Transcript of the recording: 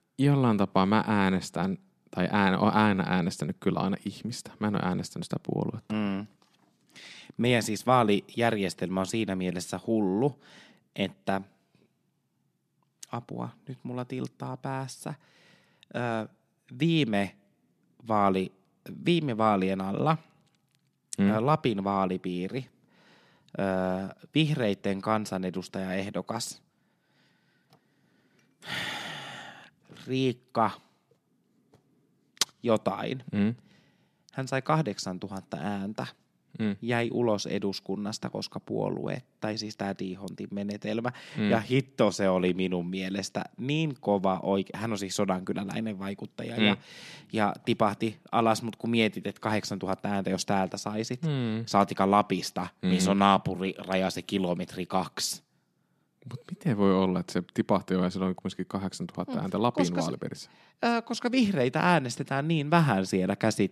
jollain tapaa mä äänestän, tai on aina äänestänyt kyllä aina ihmistä. Mä en ole äänestänyt sitä puoluetta. Mm. Meidän siis vaalijärjestelmä on siinä mielessä hullu, että... Apua, nyt mulla tiltaa päässä. Ö, viime, vaali, viime vaalien alla mm. ö, Lapin vaalipiiri. Ö, Vihreitten kansanedustaja ehdokas. Riikka. Jotain. Mm. Hän sai 8000 ääntä, mm. jäi ulos eduskunnasta, koska puolue, tai siis tämä tiihonti menetelmä, mm. ja hitto se oli minun mielestä niin kova oike Hän on siis sodan kyläläinen vaikuttaja, mm. ja, ja tipahti alas, mutta kun mietit, että 8000 ääntä jos täältä saisit, mm. saatika Lapista, mm. se on rajasi kilometri kaksi. Mutta miten voi olla, että se tipahti jo ja se on kuitenkin 8000 ääntä Lapin koska, koska vihreitä äänestetään niin vähän siellä